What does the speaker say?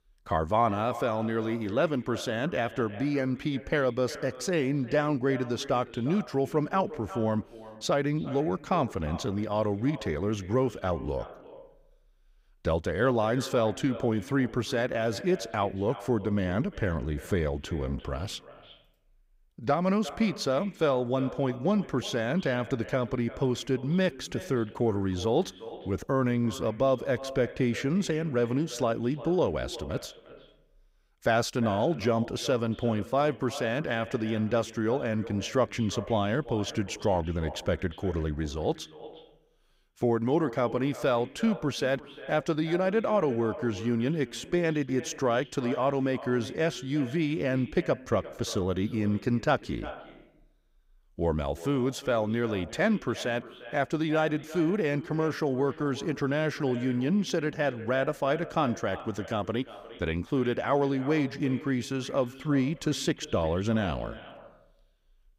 Carvana fell nearly 11% after BNP Paribas Exane downgraded the stock to neutral from outperform, citing lower confidence in the auto retailer's growth outlook. Delta Airlines fell 2.3% as its outlook for demand apparently failed to impress. Domino's Pizza fell 1.1% after the company posted mixed third-quarter results with earnings above expectations and revenue slightly below estimates. Fastenal jumped 7.5% after the industrial and construction supplier posted stronger-than-expected quarterly results. Ford Motor Company fell two percent after the United Auto Workers Union expanded its strike to the automaker's SUV and pickup truck facility in Kentucky. Warmel Foods fell nearly ten percent after the United Food and Commercial Workers International Union said it had ratified a contract with the company that included hourly wage increases of three to six dollars an hour.